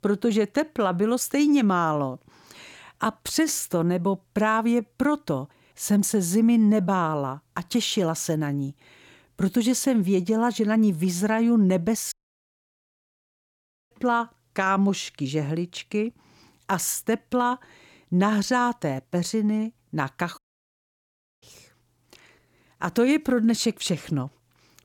protože tepla bylo stejně málo. A přesto nebo právě proto jsem se zimy nebála a těšila se na ní, protože jsem věděla, že na ní vyzraju nebeským tepla kámošky žehličky a stepla tepla nahřáté peřiny na kachlových kamnech. A to je pro dnešek všechno.